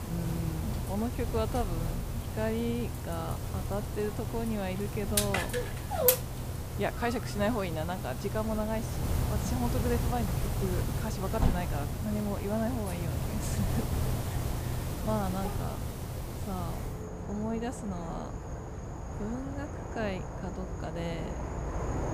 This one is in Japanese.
うーん、この曲は多分光が当たってるところにはいるけど、いや、解釈しない方がいいな。なんか時間も長いし、私はほんとグレープバイの曲、歌詞分かってないから何も言わない方がいいような気がする。まあなんかさ、さ思い出すのは、文学界かどっかで、